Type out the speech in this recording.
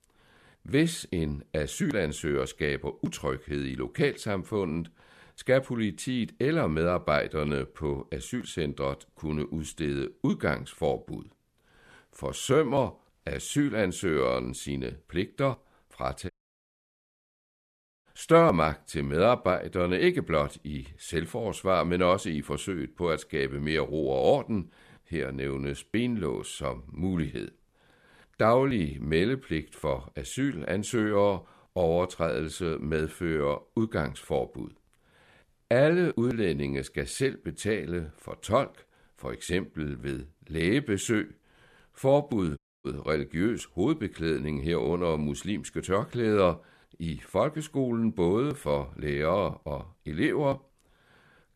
Hvis en asylansøger skaber utryghed i lokalsamfundet, skal politiet eller medarbejderne på asylcentret kunne udstede udgangsforbud. Forsømmer asylansøgeren sine pligter, fratages større magt til medarbejderne, ikke blot i selvforsvar, men også i forsøget på at skabe mere ro og orden, her nævnes benlås som mulighed daglig meldepligt for asylansøgere overtrædelse medfører udgangsforbud. Alle udlændinge skal selv betale for tolk, for eksempel ved lægebesøg, forbud mod religiøs hovedbeklædning herunder muslimske tørklæder i folkeskolen både for lærere og elever,